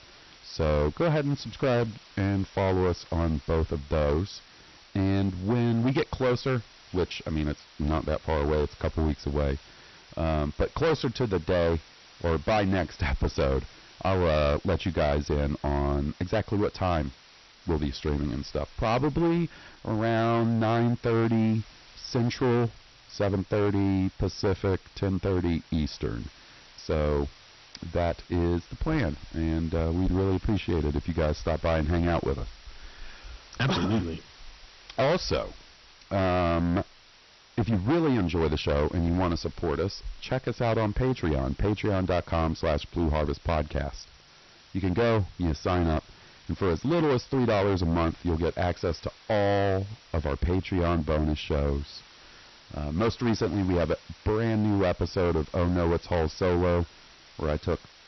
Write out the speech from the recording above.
so go ahead and subscribe and follow us on both of those and when we get closer which i mean it's not that far away it's a couple weeks away um, but closer to the day or by next episode i'll uh, let you guys in on exactly what time we'll be streaming and stuff probably around 930 central 730 pacific 1030 eastern so that is the plan and uh, we'd really appreciate it if you guys stop by and hang out with us absolutely uh, also um, if you really enjoy the show and you want to support us check us out on patreon patreon.com slash blue harvest podcast you can go you sign up and for as little as three dollars a month you'll get access to all of our patreon bonus shows uh, most recently we have a brand new episode of oh no it's hall solo where I took